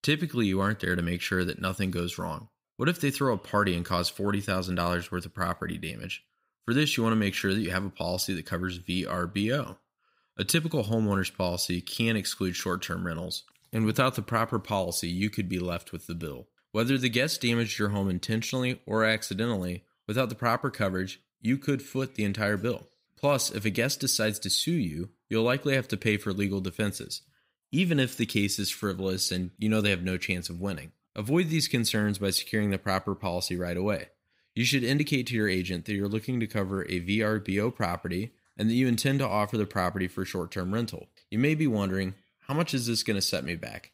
Typically, you aren't there to make sure that nothing goes wrong. What if they throw a party and cause $40,000 worth of property damage? For this, you want to make sure that you have a policy that covers VRBO. A typical homeowner's policy can exclude short term rentals, and without the proper policy, you could be left with the bill. Whether the guest damaged your home intentionally or accidentally, without the proper coverage, you could foot the entire bill. Plus, if a guest decides to sue you, you'll likely have to pay for legal defenses, even if the case is frivolous and you know they have no chance of winning. Avoid these concerns by securing the proper policy right away. You should indicate to your agent that you're looking to cover a VRBO property and that you intend to offer the property for short term rental. You may be wondering how much is this going to set me back?